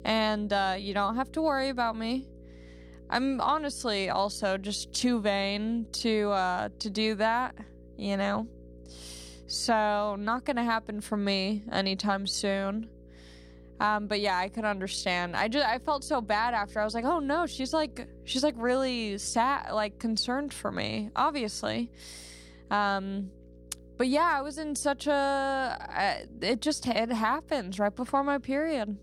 and uh you don't have to worry about me. I'm honestly also just too vain to uh to do that, you know. So, not going to happen for me anytime soon. Um but yeah, I could understand. I just I felt so bad after. I was like, "Oh no, she's like she's like really sad like concerned for me, obviously." Um but yeah, I was in such a. It just it happens right before my period.